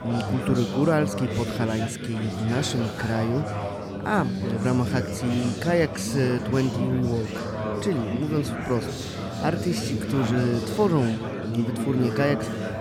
kultury góralskiej, podhalańskiej w naszym kraju. A w ramach akcji Kajaks 20 Rework, czyli mówiąc wprost, artyści, którzy tworzą wytwórnie kajaks,